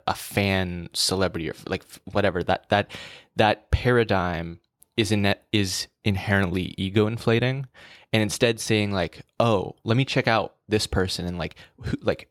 a fan celebrity or like whatever that that that paradigm is, in that is inherently ego inflating, and instead saying like oh let me check out this person and like who, like